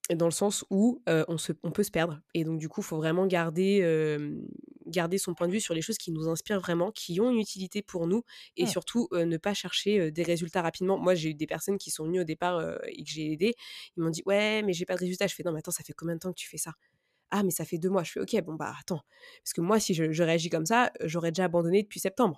dans le sens où euh, on, se, on peut se perdre. Et donc du coup, il faut vraiment garder, euh, garder son point de vue sur les choses qui nous inspirent vraiment, qui ont une utilité pour nous, et ouais. surtout euh, ne pas chercher euh, des résultats rapidement. Moi, j'ai eu des personnes qui sont venues au départ euh, et que j'ai aidé, ils m'ont dit, ouais, mais j'ai pas de résultat. » je fais, non, mais attends, ça fait combien de temps que tu fais ça ah mais ça fait deux mois. Je fais ok bon bah attends parce que moi si je, je réagis comme ça j'aurais déjà abandonné depuis